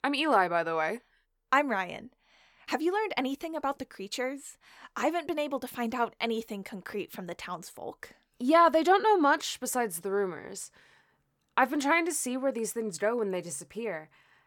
I'm Eli, by the way. I'm Ryan. Have you learned anything about the creatures? I haven't been able to find out anything concrete from the townsfolk. Yeah, they don't know much besides the rumors. I've been trying to see where these things go when they disappear.